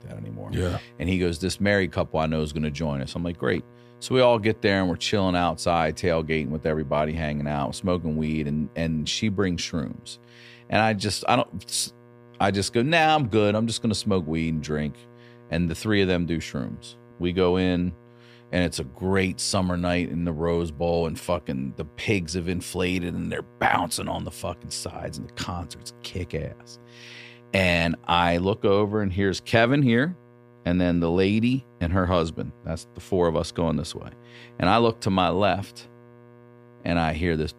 that anymore. Yeah. And he goes, this married couple I know is going to join us. I'm like, great. So we all get there and we're chilling outside, tailgating with everybody, hanging out, smoking weed. And and she brings shrooms. And I just, I don't, I just go, nah, I'm good. I'm just going to smoke weed and drink. And the three of them do shrooms. We go in. And it's a great summer night in the Rose Bowl, and fucking the pigs have inflated and they're bouncing on the fucking sides, and the concerts kick ass. And I look over, and here's Kevin here, and then the lady and her husband. That's the four of us going this way. And I look to my left, and I hear this